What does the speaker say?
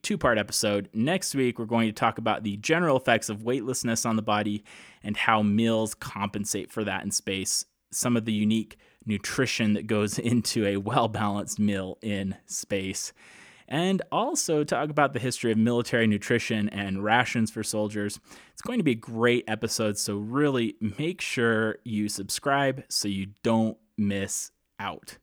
two part episode. Next week, we're going to talk about the general effects of weightlessness on the body and how meals compensate for that in space, some of the unique nutrition that goes into a well balanced meal in space, and also talk about the history of military nutrition and rations for soldiers. It's going to be a great episode, so really make sure you subscribe so you don't miss out.